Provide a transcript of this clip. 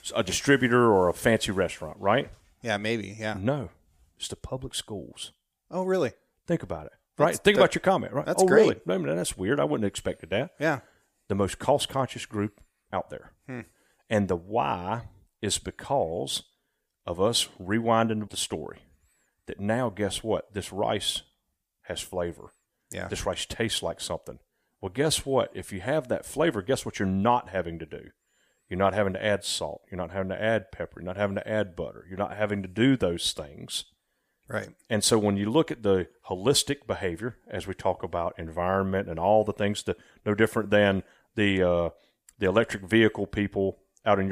A distributor or a fancy restaurant, right? Yeah, maybe, yeah. No, it's the public schools. Oh, really? Think about it, right? That's Think the, about your comment, right? That's oh, great. really? I mean, that's weird. I wouldn't have expected that. Yeah. The most cost conscious group out there. Hmm. And the why is because of us rewinding the story that now, guess what? This rice has flavor. Yeah. This rice tastes like something well guess what if you have that flavor guess what you're not having to do you're not having to add salt you're not having to add pepper you're not having to add butter you're not having to do those things right and so when you look at the holistic behavior as we talk about environment and all the things that no different than the, uh, the electric vehicle people out in